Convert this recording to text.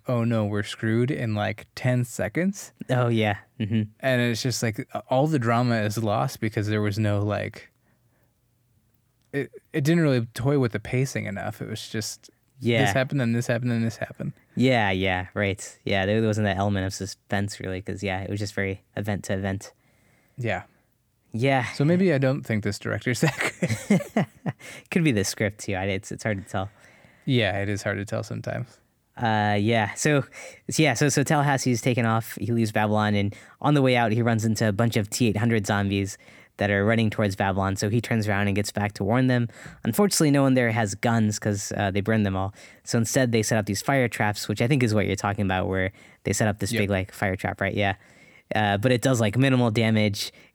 oh no, we're screwed in like 10 seconds. Oh, yeah. Mm-hmm. And it's just like all the drama is lost because there was no like, it it didn't really toy with the pacing enough. It was just yeah this happened then this happened and this happened. Yeah, yeah, right. Yeah, there wasn't that element of suspense really because yeah, it was just very event to event. Yeah, yeah. So maybe I don't think this director's that good. could be the script too. It's it's hard to tell. Yeah, it is hard to tell sometimes. Uh, yeah. So, yeah. So, so Tallahassee's taken off. He leaves Babylon. And on the way out, he runs into a bunch of T 800 zombies that are running towards Babylon. So he turns around and gets back to warn them. Unfortunately, no one there has guns because uh, they burn them all. So instead, they set up these fire traps, which I think is what you're talking about, where they set up this yep. big, like, fire trap, right? Yeah. Uh, but it does, like, minimal damage.